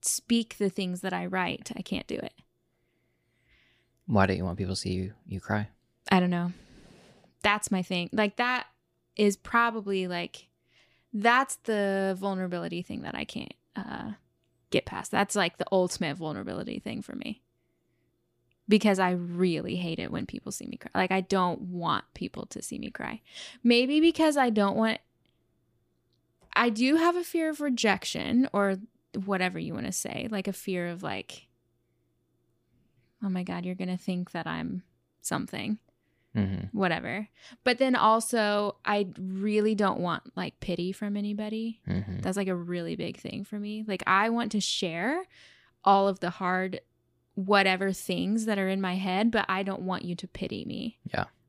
speak the things that i write i can't do it why don't you want people to see you you cry i don't know that's my thing like that is probably like that's the vulnerability thing that I can't uh, get past. That's like the ultimate vulnerability thing for me, because I really hate it when people see me cry. Like I don't want people to see me cry. Maybe because I don't want—I do have a fear of rejection, or whatever you want to say. Like a fear of like, oh my god, you're going to think that I'm something. Mm-hmm. Whatever. But then also, I really don't want like pity from anybody. Mm-hmm. That's like a really big thing for me. Like, I want to share all of the hard, whatever things that are in my head, but I don't want you to pity me. Yeah.